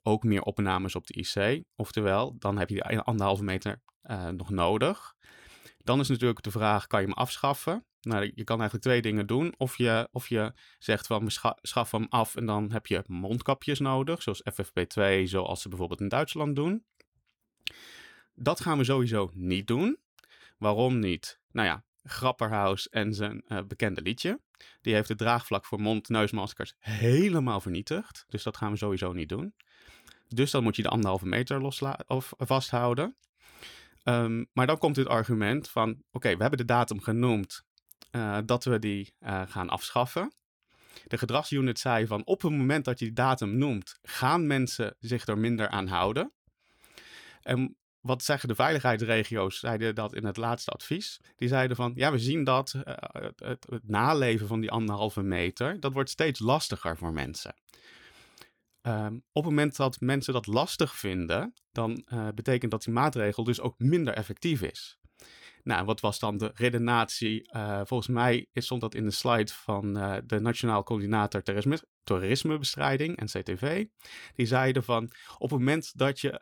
ook meer opnames op de IC. Oftewel, dan heb je een anderhalve meter uh, nog nodig. Dan is natuurlijk de vraag, kan je hem afschaffen? Nou, Je kan eigenlijk twee dingen doen. Of je, of je zegt van we schaffen hem af en dan heb je mondkapjes nodig, zoals FFP2, zoals ze bijvoorbeeld in Duitsland doen. Dat gaan we sowieso niet doen. Waarom niet? Nou ja, Grapperhouse en zijn uh, bekende liedje. Die heeft het draagvlak voor mond-neusmaskers helemaal vernietigd. Dus dat gaan we sowieso niet doen. Dus dan moet je de anderhalve meter losla- of vasthouden. Um, maar dan komt dit argument van: oké, okay, we hebben de datum genoemd uh, dat we die uh, gaan afschaffen. De gedragsunit zei van: op het moment dat je die datum noemt, gaan mensen zich er minder aan houden. En. Wat zeggen de veiligheidsregio's? Zeiden dat in het laatste advies. Die zeiden van ja, we zien dat het naleven van die anderhalve meter, dat wordt steeds lastiger voor mensen. Op het moment dat mensen dat lastig vinden, dan betekent dat die maatregel dus ook minder effectief is. Nou, wat was dan de redenatie? Uh, volgens mij stond dat in de slide van uh, de Nationaal Coördinator Terrorismebestrijding, NCTV. Die zeiden van, op het moment dat een